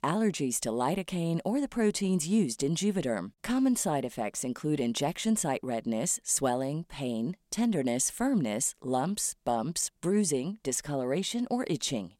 allergies to lidocaine or the proteins used in Juvederm. Common side effects include injection site redness, swelling, pain, tenderness, firmness, lumps, bumps, bruising, discoloration or itching.